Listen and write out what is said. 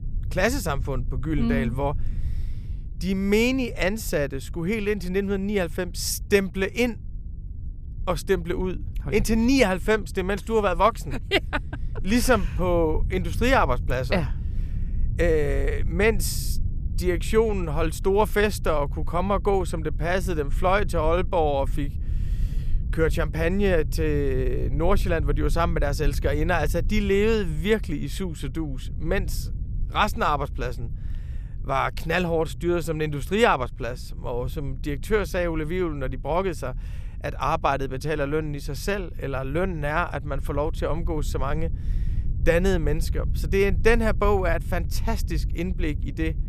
klassesamfundet på Dal, mm. hvor... De menige ansatte skulle helt indtil til 1999 stemple ind og stemple ud. Ind til 99, det er mens du har været voksen. ja. Ligesom på industriarbejdspladser. Ja. Øh, mens direktionen holdt store fester og kunne komme og gå, som det passede. Dem fløj til Aalborg og fik kørt champagne til Nordsjælland, hvor de var sammen med deres elskere inder. Altså, de levede virkelig i sus og dus, mens resten af arbejdspladsen var knaldhårdt styret som en industriarbejdsplads, og som direktør sagde Ole Vivl, når de brokkede sig, at arbejdet betaler lønnen i sig selv, eller lønnen er, at man får lov til at omgås så mange dannede mennesker. Så det er, den her bog er et fantastisk indblik i det